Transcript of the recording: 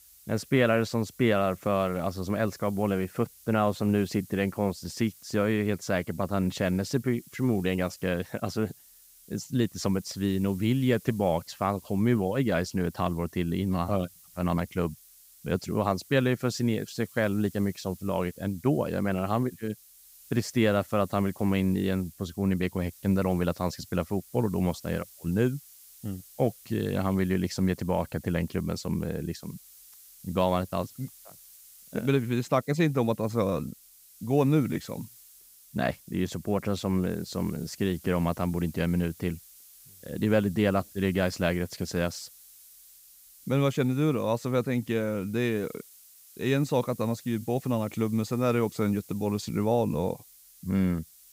en spelare som spelar älskar alltså, som älskar bollen vid fötterna och som nu sitter i en konstig sits. Jag är ju helt säker på att han känner sig förmodligen ganska... Alltså, lite som ett svin och vill ge tillbaka, för han kommer ju vara i guys nu ett halvår till, Innan han mm. för en annan klubb. Jag tror han spelar ju för, sin e- för sig själv lika mycket som för laget ändå. Jag menar, han vill ju prestera för att han vill komma in i en position i BK Häcken där de vill att han ska spela fotboll, och då måste han göra mål nu. Mm. Och eh, han vill ju liksom ge tillbaka till den klubben som eh, liksom gav honom alls men mm. eh. Det ju inte om att han alltså, ska gå nu, liksom? Nej, det är ju supportrar som, som skriker om att han borde inte göra en minut till. Det är väldigt delat i det Gais-lägret ska det sägas. Men vad känner du då? Alltså, för jag tänker, det är en sak att han har skrivit på för en annan klubb, men sen är det ju också en Göteborgsrival. Och... Mm.